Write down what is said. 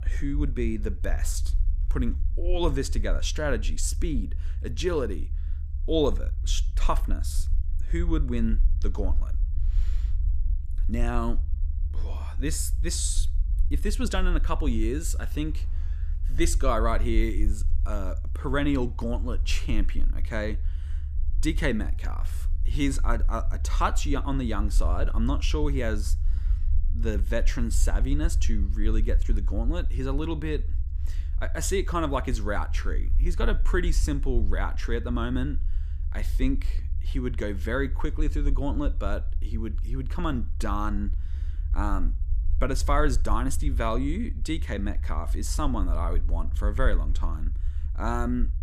who would be the best, putting all of this together: strategy, speed, agility, all of it, toughness. Who would win the gauntlet? Now, this, this, if this was done in a couple years, I think this guy right here is. A perennial gauntlet champion, okay, DK Metcalf. He's a, a, a touch on the young side. I'm not sure he has the veteran savviness to really get through the gauntlet. He's a little bit. I, I see it kind of like his route tree. He's got a pretty simple route tree at the moment. I think he would go very quickly through the gauntlet, but he would he would come undone. Um, but as far as dynasty value, DK Metcalf is someone that I would want for a very long time. Um,